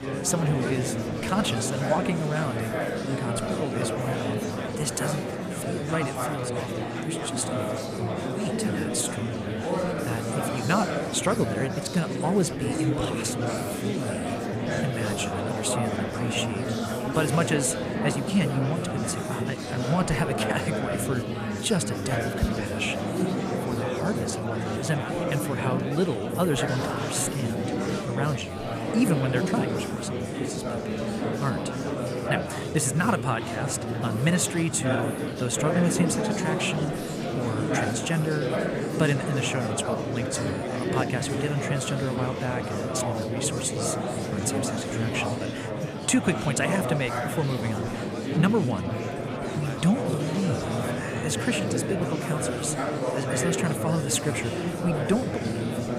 someone who is. Conscious and walking around in, in God's world is one of this doesn't feel right, it feels off. There's just a, a weight to that struggle that if you've not struggled there, it's going to always be impossible to fully imagine and understand and appreciate. But as much as, as you can, you want to be able to say, Wow, I, I want to have a category for just a depth of compassion. For the hardness of what that is and and for how little others are going to understand around you, even when they're trying, which, of course, in many cases, people aren't. Now, this is not a podcast on ministry to those struggling with same sex attraction or transgender, but in, in the show notes, we'll, we'll link to a, a podcast we did on transgender a while back, uh, some other resources on same sex attraction. But two quick points I have to make before moving on. Number one, we don't believe, as Christians, as biblical counselors, as, as those trying to follow the scripture, we don't believe